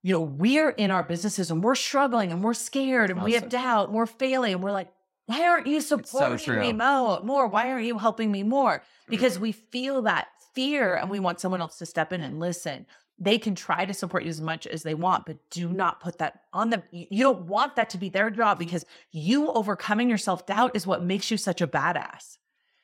you know, we're in our businesses and we're struggling and we're scared and oh, we so have doubt true. and we're failing. And we're like, why aren't you supporting so me true. more? Why aren't you helping me more? Because we feel that. Fear and we want someone else to step in and listen. They can try to support you as much as they want, but do not put that on them. You don't want that to be their job because you overcoming your self doubt is what makes you such a badass.